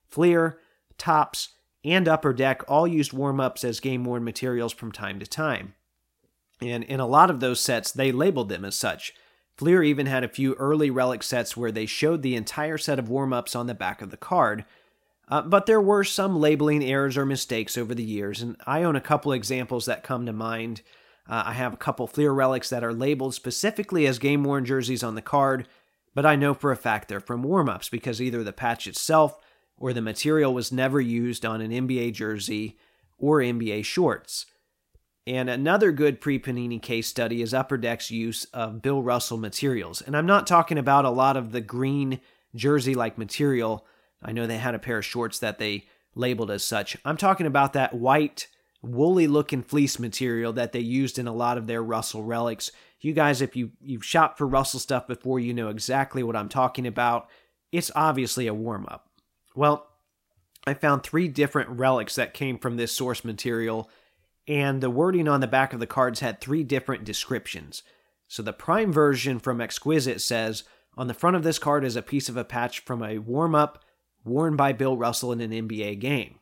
Fleer, Tops, and Upper Deck all used warm ups as game worn materials from time to time. And in a lot of those sets, they labeled them as such. Fleer even had a few early relic sets where they showed the entire set of warmups on the back of the card, uh, but there were some labeling errors or mistakes over the years. And I own a couple examples that come to mind. Uh, I have a couple Fleer relics that are labeled specifically as game-worn jerseys on the card, but I know for a fact they're from warm-ups because either the patch itself or the material was never used on an NBA jersey or NBA shorts. And another good pre-Panini case study is Upper Deck's use of Bill Russell materials, and I'm not talking about a lot of the green jersey-like material. I know they had a pair of shorts that they labeled as such. I'm talking about that white woolly-looking fleece material that they used in a lot of their Russell relics. You guys, if you you've shopped for Russell stuff before, you know exactly what I'm talking about. It's obviously a warm-up. Well, I found three different relics that came from this source material. And the wording on the back of the cards had three different descriptions. So the Prime version from Exquisite says, On the front of this card is a piece of a patch from a warm up worn by Bill Russell in an NBA game.